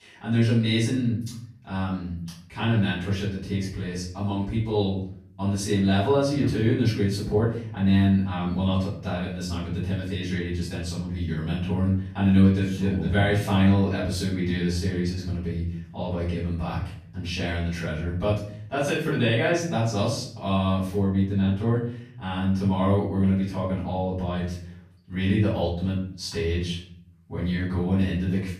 And there's amazing um, kind of mentorship that takes place among people. On the same level as you yeah. too and there's great support and then um, we'll not t- dive into this now, but the Timothy is really just then someone who you're mentoring and I know that the, so the, the very final episode we do this series is going to be all about giving back and sharing the treasure. But that's it for today guys. that's us uh, for Meet the Mentor and tomorrow we're going to be talking all about really the ultimate stage when you're going into the,